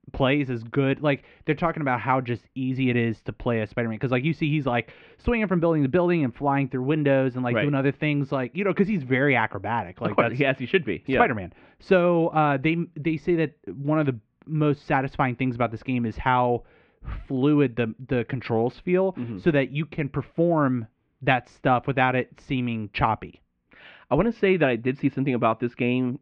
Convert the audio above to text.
Plays is good. Like they're talking about how just easy it is to play a Spider-Man because, like, you see, he's like swinging from building to building and flying through windows and like right. doing other things. Like you know, because he's very acrobatic. Like course, that's yes, he should be Spider-Man. Yeah. So uh they they say that one of the most satisfying things about this game is how fluid the the controls feel, mm-hmm. so that you can perform that stuff without it seeming choppy. I want to say that I did see something about this game